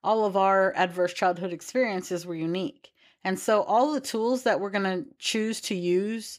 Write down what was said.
All of our adverse childhood experiences were unique. And so, all the tools that we're going to choose to use